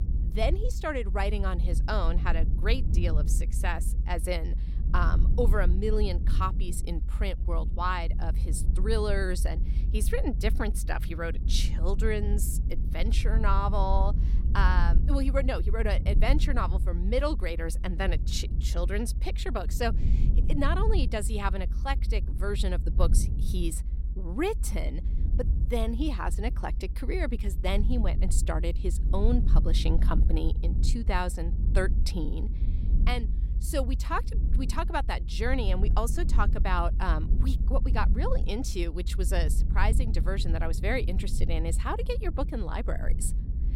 Then he started writing on his own. Had a great deal of success, as in um, over a million copies in print worldwide of his thrillers. And he's written different stuff. He wrote a children's adventure novel. Um, well, he wrote no, he wrote an adventure novel for middle graders, and then a ch- children's picture book. So, not only does he have an eclectic version of the books he's written. But then he has an eclectic career because then he went and started his own publishing company in 2013. And so we talked we talk about that journey and we also talk about um, we, what we got really into, which was a surprising diversion that I was very interested in, is how to get your book in libraries